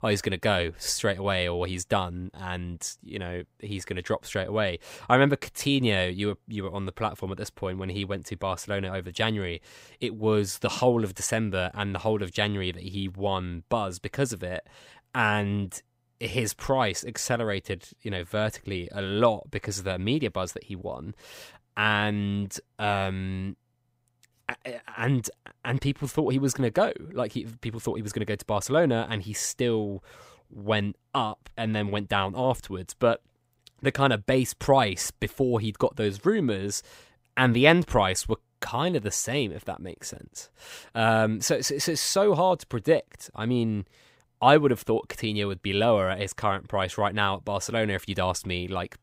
"Oh, he's going to go straight away, or he's done, and you know he's going to drop straight away." I remember Coutinho; you were you were on the platform at this point when he went to Barcelona over January. It was the whole of December and the whole of January that he won buzz because of it, and his price accelerated, you know, vertically a lot because of the media buzz that he won, and um. And and people thought he was going to go like he, people thought he was going to go to Barcelona and he still went up and then went down afterwards. But the kind of base price before he'd got those rumours and the end price were kind of the same, if that makes sense. um So it's, it's, it's so hard to predict. I mean, I would have thought Coutinho would be lower at his current price right now at Barcelona if you'd asked me like